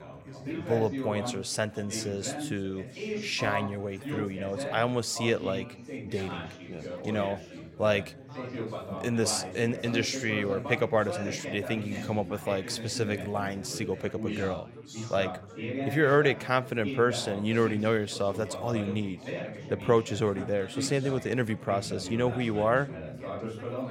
bullet points or sentences to shine your way through you know it's i almost see it like dating yeah. you know like in this in industry or pickup artist industry they think you can come up with like specific lines to go pick up a girl like if you're already a confident person you already know yourself that's all you need the approach is already there so same thing with the interview process you know who you are